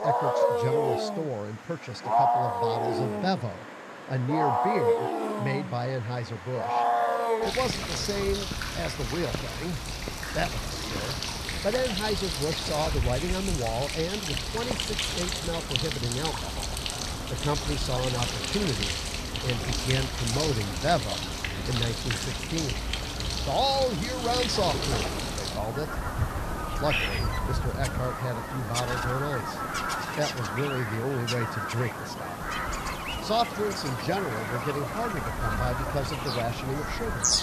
Eckert's general store and purchased a couple of bottles of Bevo, a near beer made by Anheuser-Busch. It wasn't the same as the real thing, that was for sure, but Anheuser-Busch saw the writing on the wall, and with 26 states now prohibiting alcohol, the company saw an opportunity and began promoting Bevo in 1916. The all year round soft drink, they called it. Luckily, Mr. Eckhart had a few bottles on ice. That was really the only way to drink the stuff. Soft drinks in general were getting harder to come by because of the rationing of sugar.